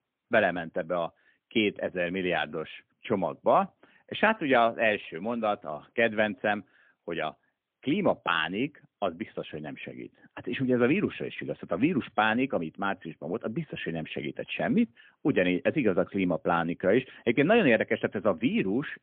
belement ebbe a 2000 milliárdos csomagba, és hát ugye az első mondat, a kedvencem, hogy a klímapánik az biztos, hogy nem segít. Hát és ugye ez a vírusra is igaz. Tehát a víruspánik, amit márciusban volt, az biztos, hogy nem segített semmit. Ugyanígy ez igaz a klímapánikra is. Egyébként nagyon érdekes, tehát ez a vírus,